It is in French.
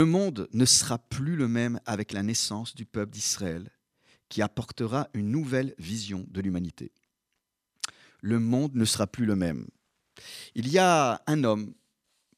monde ne sera plus le même avec la naissance du peuple d'israël, qui apportera une nouvelle vision de l'humanité. le monde ne sera plus le même. il y a un homme